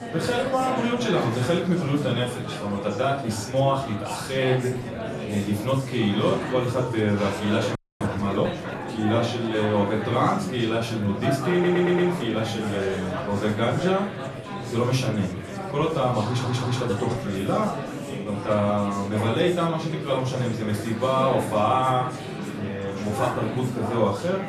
זה חלק מהבריאות שלנו, זה חלק מבריאות הנפש. זאת אומרת, אתה יודעת לשמוח, להתאחד, לבנות קהילות, כל אחד והקהילה שמתאימה לו, קהילה של אוהבי טראנס, קהילה של נודיסטים, קהילה של אוהבי גנג'ה, זה לא משנה. כל עוד אתה מרגיש שאתה בתוך קהילה, ואתה מבלה איתה, מה שנקרא, לא משנה אם זה מסיבה, הופעה, מופע תרבות כזה או אחר,